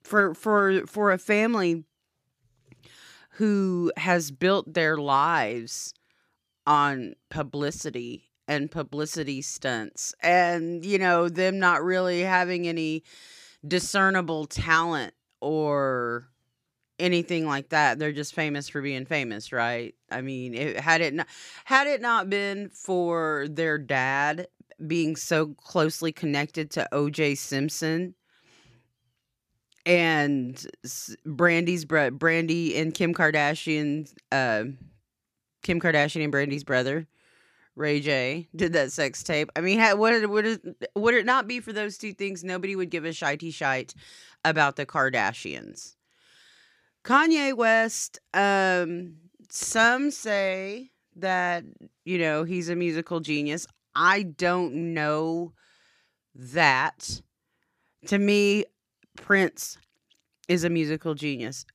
for for for a family who has built their lives on publicity and publicity stunts, and you know them not really having any discernible talent or anything like that they're just famous for being famous right i mean it had it not had it not been for their dad being so closely connected to oj simpson and brandy's bro- brandy and kim kardashian uh, kim kardashian and brandy's brother ray j did that sex tape i mean what would it, would, it, would it not be for those two things nobody would give a shitey shite about the kardashians kanye west um, some say that you know he's a musical genius i don't know that to me prince is a musical genius